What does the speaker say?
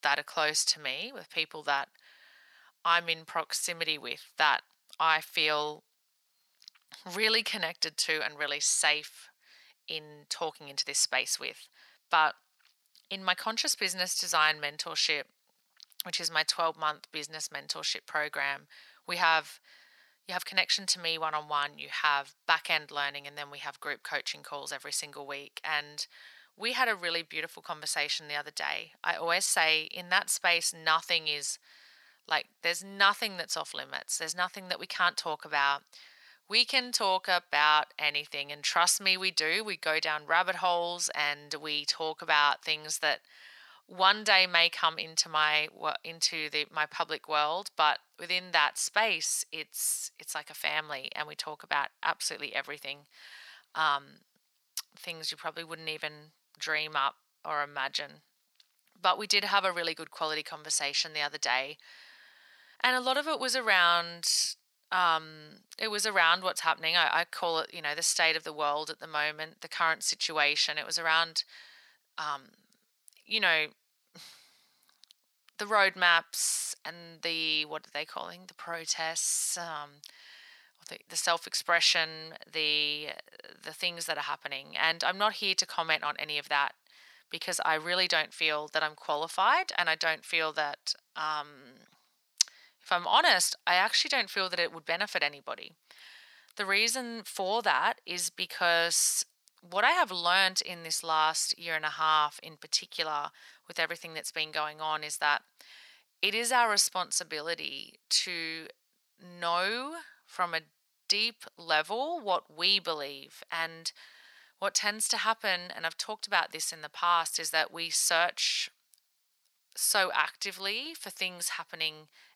that are close to me, with people that I'm in proximity with that I feel really connected to and really safe in talking into this space with but in my conscious business design mentorship which is my 12 month business mentorship program we have you have connection to me one on one you have back end learning and then we have group coaching calls every single week and we had a really beautiful conversation the other day i always say in that space nothing is like there's nothing that's off limits there's nothing that we can't talk about we can talk about anything, and trust me, we do. We go down rabbit holes, and we talk about things that one day may come into my into the my public world. But within that space, it's it's like a family, and we talk about absolutely everything. Um, things you probably wouldn't even dream up or imagine. But we did have a really good quality conversation the other day, and a lot of it was around um it was around what's happening I, I call it you know the state of the world at the moment the current situation it was around um you know the roadmaps and the what are they calling the protests um the, the self-expression the the things that are happening and I'm not here to comment on any of that because I really don't feel that I'm qualified and I don't feel that um if I'm honest, I actually don't feel that it would benefit anybody. The reason for that is because what I have learned in this last year and a half, in particular, with everything that's been going on, is that it is our responsibility to know from a deep level what we believe. And what tends to happen, and I've talked about this in the past, is that we search so actively for things happening